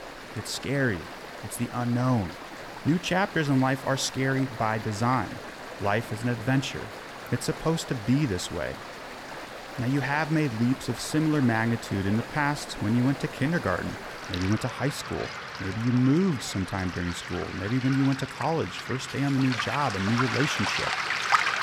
It's scary. It's the unknown. New chapters in life are scary by design. Life is an adventure. It's supposed to be this way. Now, you have made leaps of similar magnitude in the past when you went to kindergarten. Maybe you went to high school. Maybe you moved sometime during school. Maybe when you went to college, first day on the new job and new relationship.